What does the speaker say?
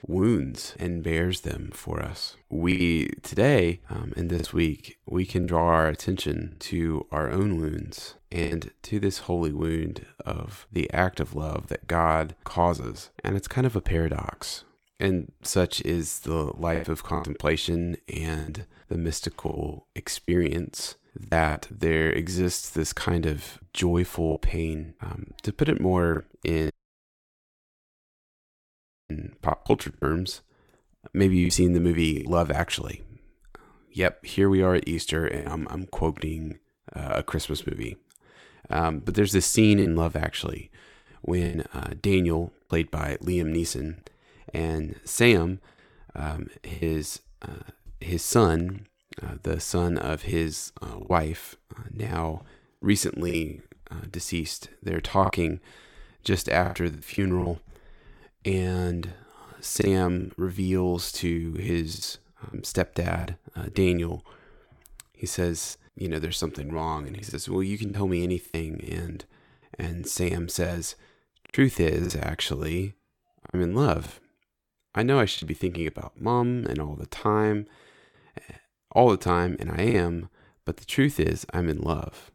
wounds and bears them for us. We today, in um, this week, we can draw our attention to our own wounds and to this holy wound of the act of love that God causes. And it's kind of a paradox. And such is the life of contemplation and the mystical experience that there exists this kind of joyful pain. Um, to put it more, in pop culture terms, maybe you've seen the movie Love Actually. Yep, here we are at Easter, and I'm, I'm quoting uh, a Christmas movie. Um, but there's this scene in Love Actually when uh, Daniel, played by Liam Neeson, and Sam, um, his, uh, his son, uh, the son of his uh, wife, uh, now recently uh, deceased, they're talking just after the funeral and sam reveals to his um, stepdad uh, daniel he says you know there's something wrong and he says well you can tell me anything and and sam says truth is actually i'm in love i know i should be thinking about mom and all the time all the time and i am but the truth is i'm in love